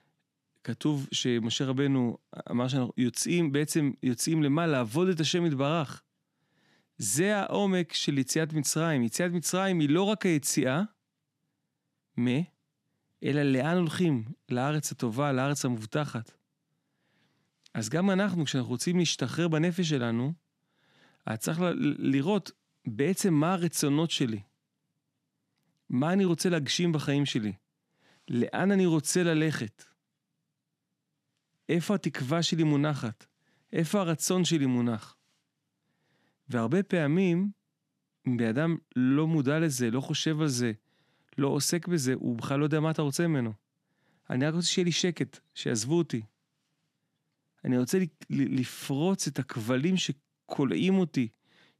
כתוב שמשה רבנו אמר שאנחנו יוצאים, בעצם יוצאים למה? לעבוד את השם יתברך. זה העומק של יציאת מצרים. יציאת מצרים היא לא רק היציאה מה, אלא לאן הולכים? לארץ הטובה, לארץ המובטחת. אז גם אנחנו, כשאנחנו רוצים להשתחרר בנפש שלנו, אז צריך ל- ל- לראות בעצם מה הרצונות שלי. מה אני רוצה להגשים בחיים שלי? לאן אני רוצה ללכת? איפה התקווה שלי מונחת? איפה הרצון שלי מונח? והרבה פעמים, בן אדם לא מודע לזה, לא חושב על זה. לא עוסק בזה, הוא בכלל לא יודע מה אתה רוצה ממנו. אני רק רוצה שיהיה לי שקט, שיעזבו אותי. אני רוצה לי, לפרוץ את הכבלים שכולאים אותי,